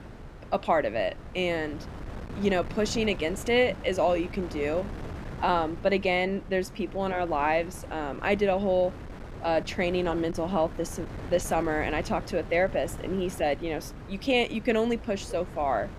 a part of it. And, you know, pushing against it is all you can do um but again there's people in our lives um i did a whole uh training on mental health this this summer and i talked to a therapist and he said you know you can't you can only push so far